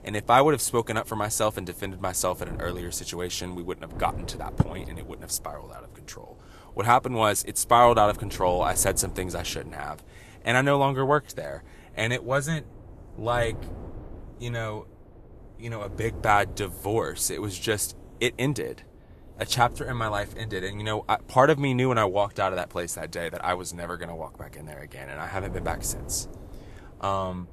And if I would have spoken up for myself and defended myself at an earlier situation, we wouldn't have gotten to that point, and it wouldn't have spiraled out of control. What happened was it spiraled out of control, I said some things I shouldn't have, and I no longer worked there, and it wasn't like you know you know a big, bad divorce. it was just it ended. a chapter in my life ended, and you know I, part of me knew when I walked out of that place that day that I was never going to walk back in there again, and I haven't been back since. um